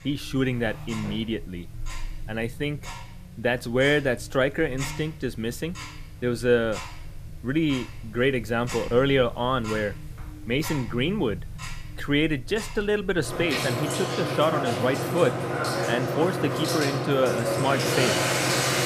he's shooting that immediately. And I think that's where that striker instinct is missing. There was a really great example earlier on where Mason Greenwood created just a little bit of space and he took the shot on his right foot and forced the keeper into a, a smart mm-hmm. save.